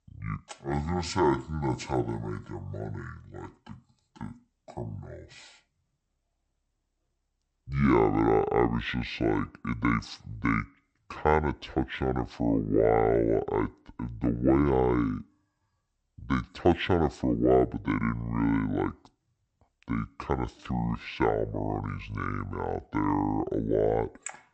you, you i was gonna say i think that's how they made their money like the, the criminals yeah but I, I was just like they they kind of touched on it for a while i the way i they touched on it for a while but they didn't really like they kind of threw sal maroney's name out there a lot but